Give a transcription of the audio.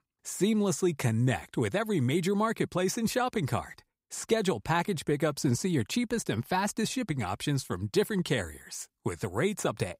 seamlessly connect with every major marketplace and shopping cart. Schedule package pickups and see your cheapest and fastest shipping options from different carriers. With rates up to